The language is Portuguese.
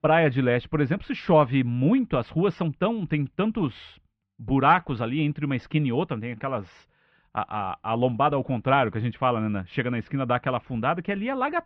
Praia de Leste, por exemplo, se chove muito, as ruas são tão. tem tantos buracos ali entre uma esquina e outra, tem aquelas. A, a, a lombada ao contrário, que a gente fala, né? Na, chega na esquina, dá aquela afundada, que ali alaga